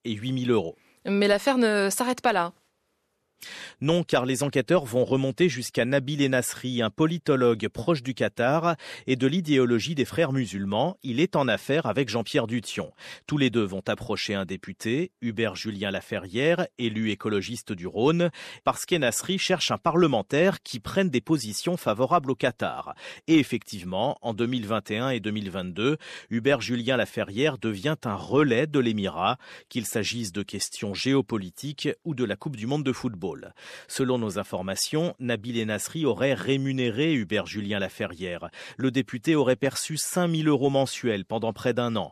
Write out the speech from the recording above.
et 8 000 euros. Mais l'affaire ne s'arrête pas là. Non, car les enquêteurs vont remonter jusqu'à Nabil Enasri, un politologue proche du Qatar et de l'idéologie des frères musulmans, il est en affaire avec Jean-Pierre Dution. Tous les deux vont approcher un député, Hubert Julien Laferrière, élu écologiste du Rhône, parce qu'Enasri cherche un parlementaire qui prenne des positions favorables au Qatar. Et effectivement, en 2021 et 2022, Hubert Julien Laferrière devient un relais de l'Émirat, qu'il s'agisse de questions géopolitiques ou de la Coupe du Monde de Football selon nos informations, Nabil et Nassri auraient rémunéré Hubert-Julien Laferrière. Le député aurait perçu 5000 euros mensuels pendant près d'un an.